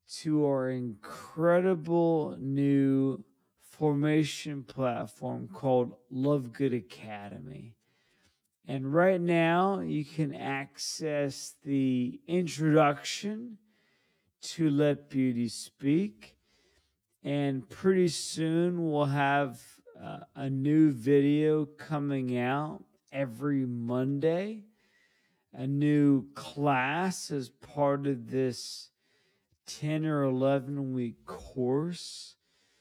to our incredible new formation platform called Love Good Academy. And right now, you can access the introduction to Let Beauty Speak. And pretty soon, we'll have a new video coming out every Monday, a new class as part of this 10 or 11 week course